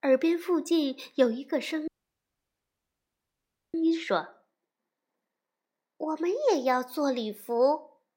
耳边附近有一个声音说：“我们也要做礼服